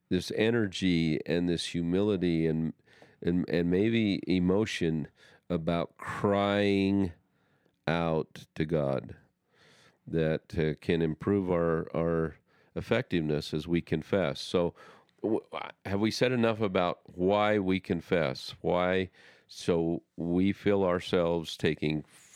this energy and this humility and and and maybe emotion about crying. Out to God that uh, can improve our, our effectiveness as we confess. So, w- have we said enough about why we confess? Why so we feel ourselves taking